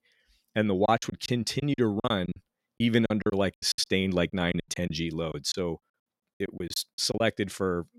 and the watch would continue to run even under like a sustained like 9 and 10g load so it was selected for